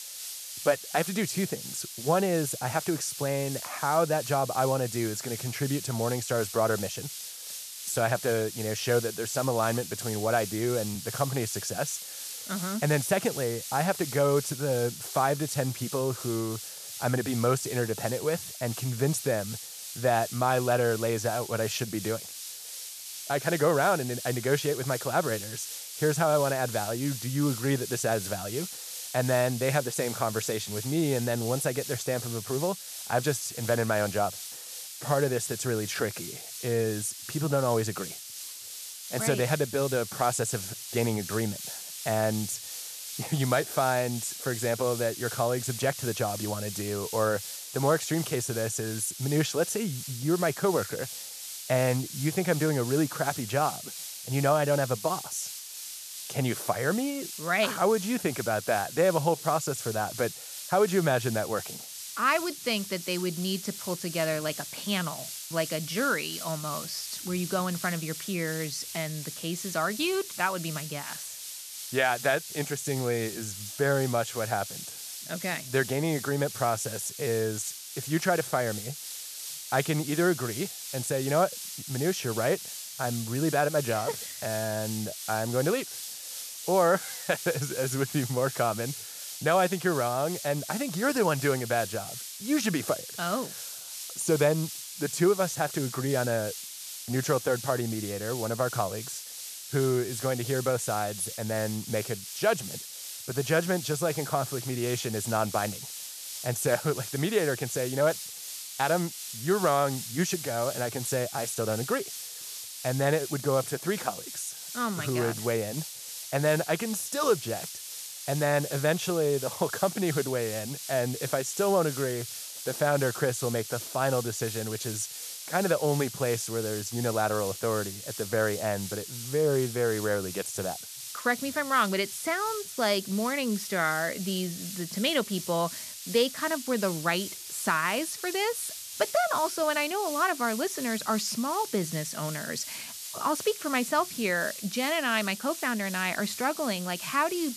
but i have to do two things one is i have to explain how that job i want to do is going to contribute to morningstar's broader mission so i have to you know show that there's some alignment between what i do and the company's success mm-hmm. and then secondly i have to go to the five to ten people who i'm going to be most interdependent with and convince them that my letter lays out what i should be doing i kind of go around and i negotiate with my collaborators here's how i want to add value do you agree that this adds value and then they have the same conversation with me. And then once I get their stamp of approval, I've just invented my own job. Part of this that's really tricky is people don't always agree. And right. so they had to build a process of gaining agreement. And you might find, for example, that your colleagues object to the job you want to do. Or the more extreme case of this is Manush, let's say you're my coworker and you think I'm doing a really crappy job and you know I don't have a boss. Can you fire me? Right. How would you think about that? They have a whole process for that, but how would you imagine that working? I would think that they would need to pull together like a panel, like a jury almost, where you go in front of your peers and the case is argued. That would be my guess. Yeah, that interestingly is very much what happened. Okay. Their gaining agreement process is if you try to fire me, I can either agree and say, you know what, Manoush, you're right i'm really bad at my job and i'm going to leave or as, as would be more common no i think you're wrong and i think you're the one doing a bad job you should be fired oh so then the two of us have to agree on a neutral third party mediator one of our colleagues who is going to hear both sides and then make a judgment but the judgment just like in conflict mediation is non-binding and so like the mediator can say you know what adam you're wrong you should go and i can say i still don't agree and then it would go up to three colleagues oh my who God. would weigh in. And then I can still object. And then eventually the whole company would weigh in. And if I still won't agree, the founder Chris will make the final decision, which is kind of the only place where there's unilateral authority at the very end, but it very, very rarely gets to that. Correct me if I'm wrong, but it sounds like Morningstar, these the tomato people, they kind of were the right size for this. But then also, and I know a lot of our listeners are small business owners. I'll speak for myself here. Jen and I, my co founder and I, are struggling. Like, how do you